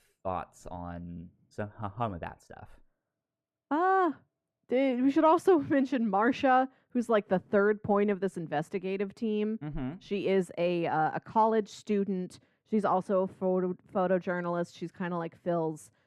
thoughts on some of that stuff? Ah, we should also mention Marsha, who's like the third point of this investigative team. Mm-hmm. She is a uh, a college student, she's also a photojournalist. Photo she's kind of like Phil's